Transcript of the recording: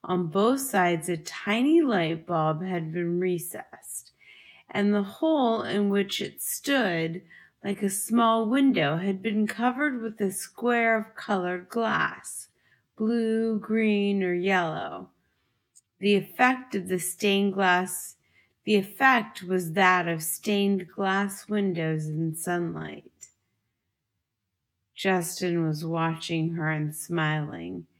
on both sides a tiny light bulb had been recessed and the hole in which it stood like a small window had been covered with a square of colored glass blue green or yellow the effect of the stained glass the effect was that of stained glass windows in sunlight justin was watching her and smiling